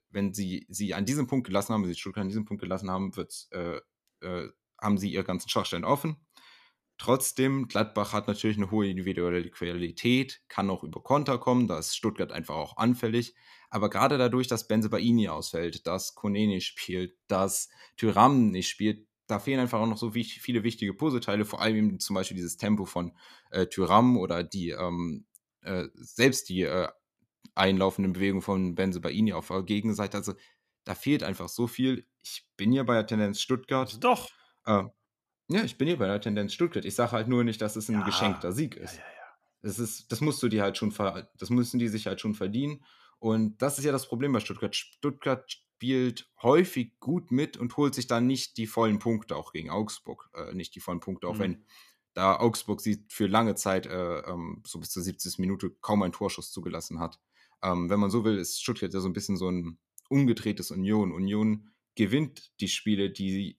wenn sie sie an diesem Punkt gelassen haben, wenn sie Stuttgart an diesem Punkt gelassen haben, wird äh, äh, haben sie ihren ganzen Schachstein offen. Trotzdem, Gladbach hat natürlich eine hohe individuelle Qualität, kann auch über Konter kommen, da ist Stuttgart einfach auch anfällig. Aber gerade dadurch, dass Benze Baini ausfällt, dass Koneni spielt, dass Tyrann nicht spielt. Da fehlen einfach auch noch so wie viele wichtige Poseteile vor allem eben zum Beispiel dieses Tempo von äh, Thyram oder die ähm, äh, selbst die äh, einlaufenden Bewegungen von Benze Baini auf der Gegenseite. Also da fehlt einfach so viel. Ich bin ja bei der Tendenz Stuttgart. Doch. Äh, ja, ich bin ja bei der Tendenz Stuttgart. Ich sage halt nur nicht, dass es ein ja. geschenkter Sieg ist. Das müssen die sich halt schon verdienen. Und das ist ja das Problem bei Stuttgart. Stuttgart spielt häufig gut mit und holt sich dann nicht die vollen Punkte auch gegen Augsburg. Äh, nicht die vollen Punkte, auch mhm. wenn da Augsburg sie für lange Zeit, äh, ähm, so bis zur 70. Minute, kaum einen Torschuss zugelassen hat. Ähm, wenn man so will, ist Stuttgart ja so ein bisschen so ein umgedrehtes Union. Union gewinnt die Spiele, die,